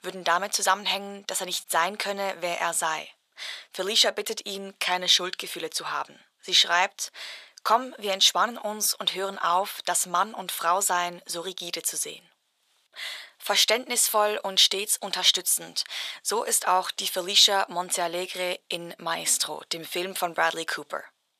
würden damit zusammenhängen, dass er nicht sein könne, wer er sei. Felicia bittet ihn, keine Schuldgefühle zu haben. Sie schreibt: Komm, wir entspannen uns und hören auf, das Mann und Frau sein so rigide zu sehen. Verständnisvoll und stets unterstützend, so ist auch die Felicia Alegre in Maestro, dem Film von Bradley Cooper.